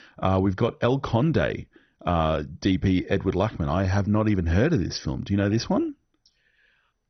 Uh, we've got El Conde, uh, DP Edward Luckman. I have not even heard of this film. Do you know this one?